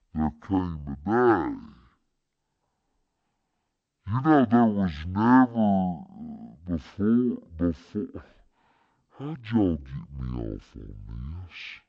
there came a day. You know, there was never before, before how'd y'all get me off on this?